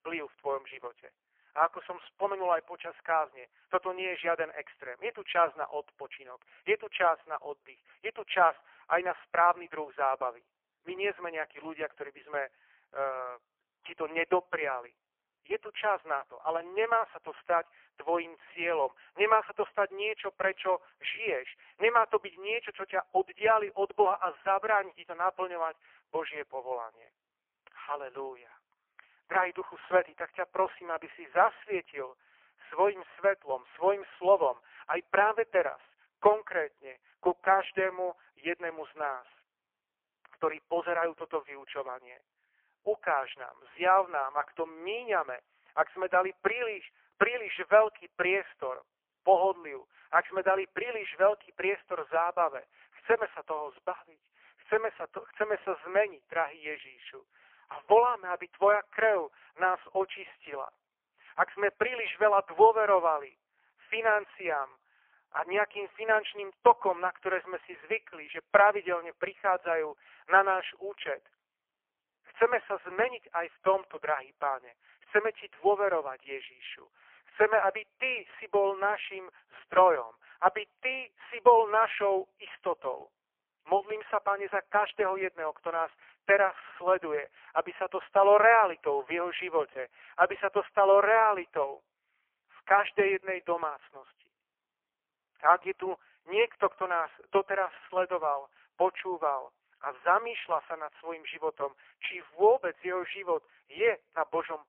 v tvojom živote. A ako som spomenul aj počas kázne, toto nie je žiaden extrém. Je tu čas na odpočinok, je tu čas na oddych, je tu čas aj na správny druh zábavy. My nie sme nejakí ľudia, ktorí by sme e, ti to nedopriali. Je tu čas na to, ale nemá sa to stať tvojim cieľom. Nemá sa to stať niečo, prečo žiješ. Nemá to byť niečo, čo ťa oddiali od Boha a zabráni ti to naplňovať božie povolanie. Halelúja. Drahý duchu Svetý, tak ťa prosím, aby si zasvietil svojim svetlom, svojim slovom, aj práve teraz, konkrétne ku ko každému jednému z nás, ktorí pozerajú toto vyučovanie. Ukáž nám, zjav nám, ak to míňame, ak sme dali príliš, príliš veľký priestor pohodliu, ak sme dali príliš veľký priestor zábave. Chceme sa toho zbaviť, chceme sa, to, chceme sa zmeniť, drahý Ježíšu. A voláme, aby tvoja krev nás očistila. Ak sme príliš veľa dôverovali financiám a nejakým finančným tokom, na ktoré sme si zvykli, že pravidelne prichádzajú na náš účet, Chceme sa zmeniť aj v tomto, drahý páne. Chceme ti dôverovať, Ježíšu. Chceme, aby ty si bol našim zdrojom. Aby ty si bol našou istotou. Modlím sa, páne, za každého jedného, kto nás teraz sleduje, aby sa to stalo realitou v jeho živote. Aby sa to stalo realitou v každej jednej domácnosti. A ak je tu niekto, kto nás doteraz sledoval, počúval, a zamýšľa sa nad svojim životom, či vôbec jeho život je na Božom